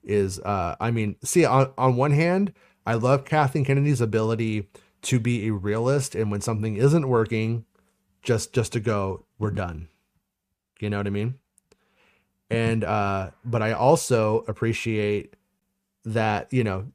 is uh I mean, see on, on one hand, I love Kathleen Kennedy's ability to be a realist and when something isn't working, just just to go, we're done. You know what I mean? And uh, but I also appreciate that you know